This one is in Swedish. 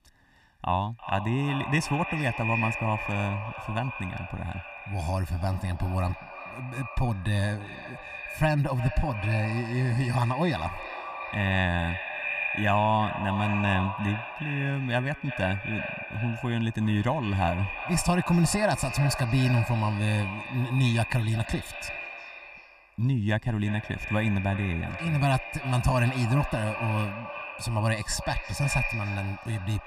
Ja, mm. ja det är det är svårt att veta vad man ska ha för förväntningar på det här Vad har du förväntningar på våran podd, Friend of the Podd, Johanna Ojala? Eh, ja nej men det blir ju, jag vet inte, hon får ju en lite ny roll här Visst har det kommunicerats att hon ska bli någon form av nya Carolina Klüft? Nya Carolina Klyft, vad innebär det egentligen? Det innebär att man tar en idrottare och som har varit expert och sen sätter man den och blir